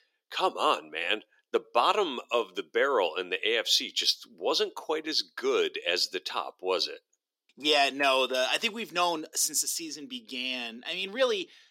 come on, man. The bottom of the barrel in the AFC just wasn't quite as good as the top, was it? yeah no the i think we've known since the season began i mean really